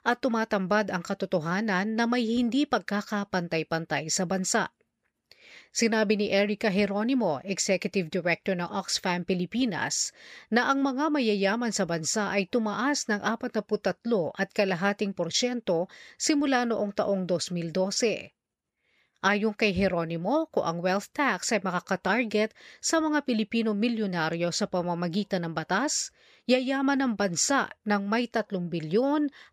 at tumatambad ang katotohanan na may hindi pagkakapantay-pantay sa bansa. Sinabi ni Erika Heronimo, Executive Director ng Oxfam Pilipinas, na ang mga mayayaman sa bansa ay tumaas ng 43 at kalahating porsyento simula noong taong 2012. Ayon kay Heronimo, ko ang wealth tax ay makakatarget sa mga Pilipino milyonaryo sa pamamagitan ng batas, yayaman ng bansa ng may 3 bilyon